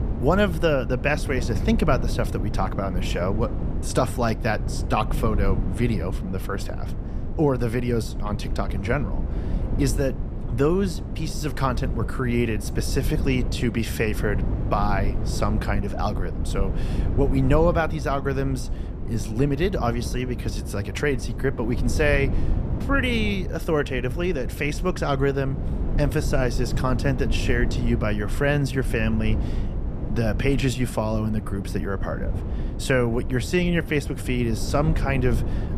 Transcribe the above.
one of the, the best ways to think about the stuff that we talk about on this show, what stuff like that stock photo video from the first half, or the videos on tiktok in general, is that those pieces of content were created specifically to be favored by some kind of algorithm. so what we know about these algorithms is limited, obviously, because it's like a trade secret, but we can say pretty authoritatively that facebook's algorithm emphasizes content that's shared to you by your friends, your family, the pages you follow and the groups that you're a part of. So what you're seeing in your Facebook feed is some kind of